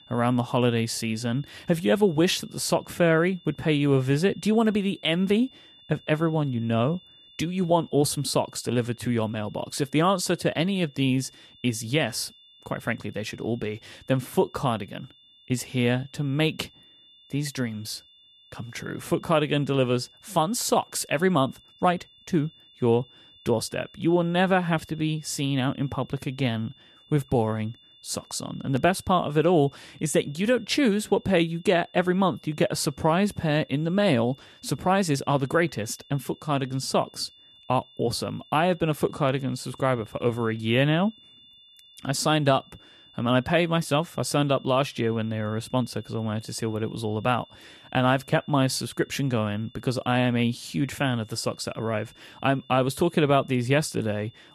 Around the holiday season? Have you ever wished that the sock fairy would pay you a visit? Do you want to be the envy of everyone you know? Do you want awesome socks delivered to your mailbox? If the answer to any of these is yes, quite frankly, they should all be, then Foot Cardigan is here to make these dreams come true. Foot Cardigan delivers fun socks every month right to your doorstep. You will never have to be seen out in public again with boring. Socks on. And the best part of it all is that you don't choose what pair you get every month. You get a surprise pair in the mail. Surprises are the greatest, and foot cardigan socks are awesome. I have been a foot cardigan subscriber for over a year now. I signed up. And I, mean, I paid myself. I signed up last year when they were a sponsor because I wanted to see what it was all about. And I've kept my subscription going because I am a huge fan of the socks that arrive. I'm, I was talking about these yesterday